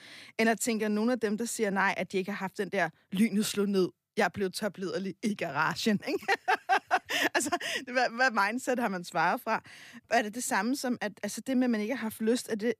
eller tænker, at nogle af dem, der siger nej, at de ikke har haft den der lyneslå ned, jeg er blevet tørblidderlig i garagen, ikke? altså, hvad, hvad mindset har man svaret fra? Er det det samme som, at, altså det med, at man ikke har haft lyst, er det